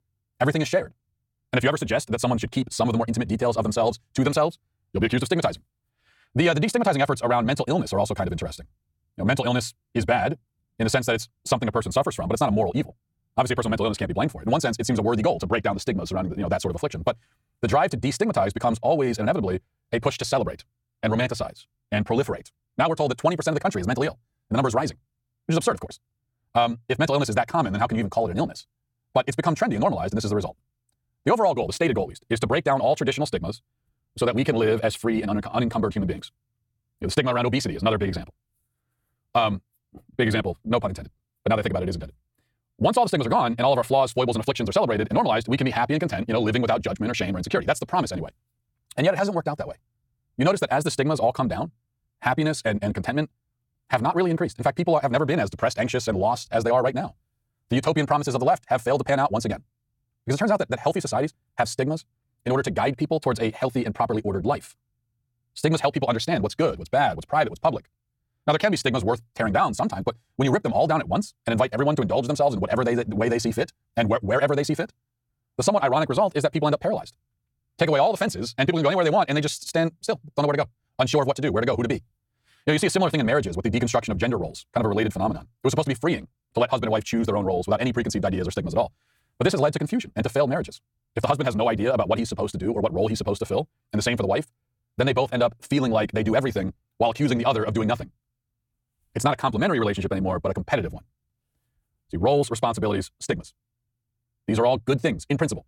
everything is shared and if you ever suggest that someone should keep some of the more intimate details of themselves to themselves you'll be accused of stigmatizing the, uh, the destigmatizing efforts around mental illness are also kind of interesting you know mental illness is bad in the sense that it's something a person suffers from but it's not a moral evil obviously, a person with mental illness can't be blamed for it. in one sense, it seems a worthy goal to break down the stigmas surrounding the, you know, that sort of affliction. but the drive to destigmatize becomes always and inevitably a push to celebrate and romanticize and proliferate. now we're told that 20% of the country is mentally ill, and the number is rising, which is absurd, of course. Um, if mental illness is that common, then how can you even call it an illness? but it's become trendy and normalized, and this is the result. The overall goal, the stated goal at least, is to break down all traditional stigmas so that we can live as free and unencumbered human beings. You know, the stigma around obesity is another big example. Um, big example, no pun intended. But now that I think about it, it is intended. Once all the stigmas are gone and all of our flaws, foibles, and afflictions are celebrated and normalized, we can be happy and content, you know, living without judgment or shame or insecurity. That's the promise, anyway. And yet, it hasn't worked out that way. You notice that as the stigmas all come down, happiness and, and contentment have not really increased. In fact, people are, have never been as depressed, anxious, and lost as they are right now. The utopian promises of the left have failed to pan out once again. Because it turns out that, that healthy societies have stigmas in order to guide people towards a healthy and properly ordered life. Stigmas help people understand what's good, what's bad, what's private, what's public. Now there can be stigmas worth tearing down sometimes, but when you rip them all down at once and invite everyone to indulge themselves in whatever they the way they see fit and where, wherever they see fit, the somewhat ironic result is that people end up paralyzed. Take away all the fences and people can go anywhere they want and they just stand still, don't know where to go, unsure of what to do, where to go, who to be. You, know, you see a similar thing in marriages with the deconstruction of gender roles, kind of a related phenomenon. It was supposed to be freeing to let husband and wife choose their own roles without any preconceived ideas or stigmas at all. But this has led to confusion and to failed marriages. If the husband has no idea about what he's supposed to do or what role he's supposed to fill, and the same for the wife, then they both end up feeling like they do everything while accusing the other of doing nothing. It's not a complementary relationship anymore, but a competitive one. See, roles, responsibilities, stigmas. These are all good things in principle.